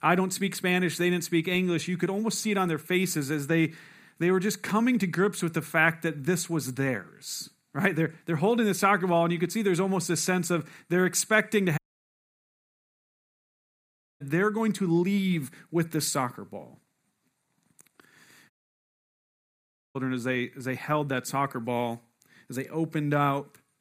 I don't speak Spanish, they didn't speak English, you could almost see it on their faces as they, they were just coming to grips with the fact that this was theirs, right? They're, they're holding the soccer ball and you could see there's almost a sense of they're expecting to have that they're going to leave with the soccer ball. children as they as they held that soccer ball. As they opened out